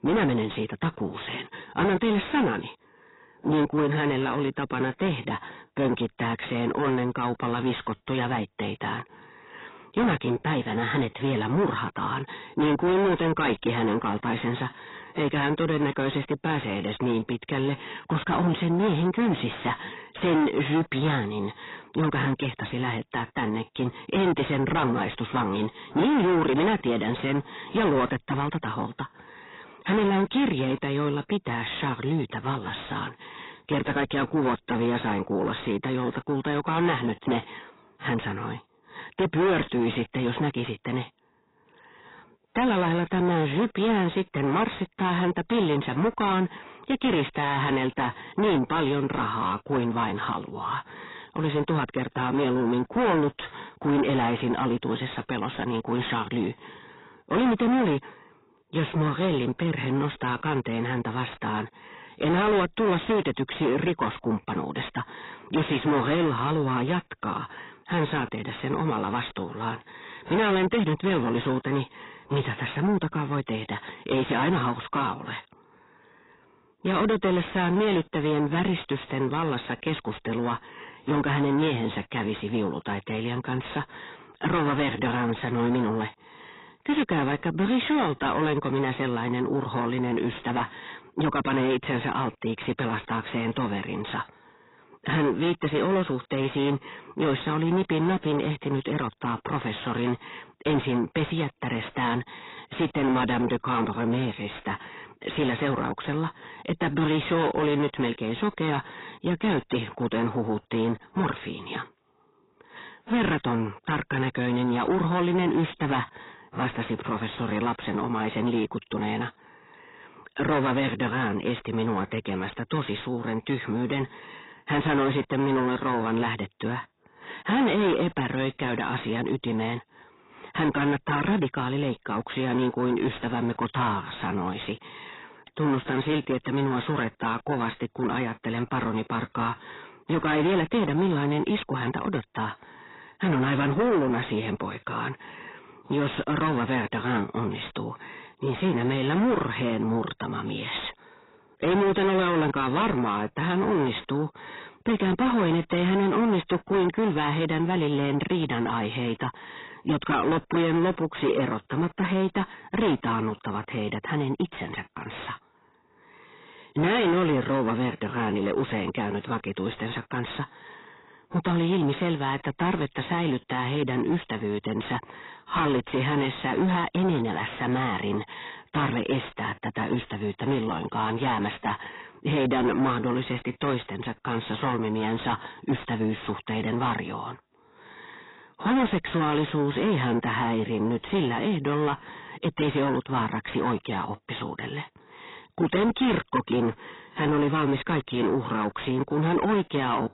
minä menen siitä takuuseen, annan teille sanani, niin kuin hänellä oli tapana tehdä pönkittääkseen onnenkaupalla viskottuja väitteitään. Jonakin päivänä hänet vielä murhataan, niin kuin muuten kaikki hänen kaltaisensa, eikä hän todennäköisesti pääse edes niin pitkälle, koska on sen miehen kynsissä, sen Zypianin, jonka hän kehtasi lähettää tännekin entisen rangaistusvangin, niin juuri minä tiedän sen ja luotettavalta taholta. Hänellä on kirjeitä, joilla pitää Charlytä vallassaan. Kerta kaikkiaan kuvottavia sain kuulla siitä, jolta kulta, joka on nähnyt ne, hän sanoi. Te sitten jos näkisitte ne. Tällä lailla tämä sypiään sitten marssittaa häntä pillinsä mukaan ja kiristää häneltä niin paljon rahaa kuin vain haluaa. Olisin tuhat kertaa mieluummin kuollut kuin eläisin alituisessa pelossa niin kuin Charlie. Oli miten oli, jos Morellin perhe nostaa kanteen häntä vastaan. En halua tulla syytetyksi rikoskumppanuudesta. Jos siis Morell haluaa jatkaa. Hän saa tehdä sen omalla vastuullaan. Minä olen tehnyt velvollisuuteni. Mitä tässä muutakaan voi tehdä? Ei se aina hauskaa ole. Ja odotellessaan miellyttävien väristysten vallassa keskustelua, jonka hänen miehensä kävisi viulutaiteilijan kanssa, Rova Verderan sanoi minulle, kysykää vaikka Bricholta, olenko minä sellainen urhoollinen ystävä, joka panee itsensä alttiiksi pelastaakseen toverinsa. Hän viittasi olosuhteisiin, joissa oli nipin napin ehtinyt erottaa professorin, ensin pesijättärestään, sitten Madame de Cambremeristä, sillä seurauksella, että Brichot oli nyt melkein sokea ja käytti, kuten huhuttiin, morfiinia. Verraton, tarkkanäköinen ja urhollinen ystävä, vastasi professori lapsenomaisen liikuttuneena. Rova Verderin esti minua tekemästä tosi suuren tyhmyyden, hän sanoi sitten minulle rouvan lähdettyä. Hän ei epäröi käydä asian ytimeen. Hän kannattaa radikaalileikkauksia, niin kuin ystävämme Kotar sanoisi. Tunnustan silti, että minua surettaa kovasti, kun ajattelen paroniparkaa, joka ei vielä tiedä millainen isku häntä odottaa. Hän on aivan hulluna siihen poikaan. Jos rouva Verderin onnistuu, niin siinä meillä murheen murtama mies. Ei muuten ole ollenkaan varmaa, että hän onnistuu. Pelkään pahoin, ettei hänen onnistu kuin kylvää heidän välilleen riidan aiheita, jotka loppujen lopuksi erottamatta heitä riitaannuttavat heidät hänen itsensä kanssa. Näin oli rouva Verderäänille usein käynyt vakituistensa kanssa, mutta oli ilmi selvää, että tarvetta säilyttää heidän ystävyytensä hallitsi hänessä yhä enenevässä määrin, tarve estää tätä ystävyyttä milloinkaan jäämästä heidän mahdollisesti toistensa kanssa solmimiensa ystävyyssuhteiden varjoon. Homoseksuaalisuus ei häntä häirinnyt sillä ehdolla, ettei se ollut vaaraksi oikea oppisuudelle. Kuten kirkkokin, hän oli valmis kaikkiin uhrauksiin, kun hän oikea